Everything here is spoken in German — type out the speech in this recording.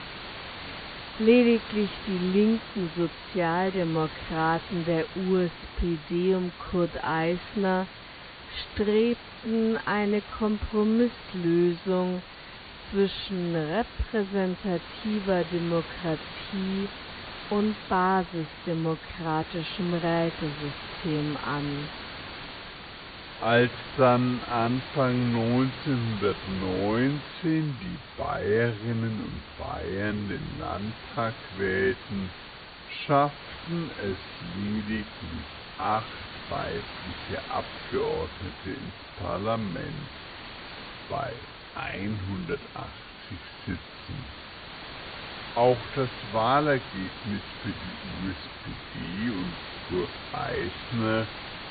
Lediglich die linken Sozialdemokraten der USPD um Kurt Eisner strebten eine Kompromisslösung zwischen repräsentativer Demokratie und basisdemokratischem Rätesystem an. Als dann Anfang 1919 die Bayerinnen und Bayern den Landtag wählten, schafften es lediglich acht weibliche Abgeordnete ins Parlament, bei 180 Sitzen. Auch das Wahlergebnis für die USPD und Kurt Eisner,